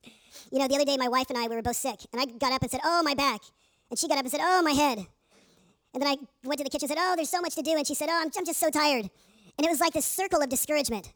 you know, the other day my wife and I we were both sick, and I got up and said, "Oh, my back. And she got up and said, Oh, my head. And then I went to the kitchen and said, Oh, there's so much to do. And she said, Oh, I'm, I'm just so tired. And it was like this circle of discouragement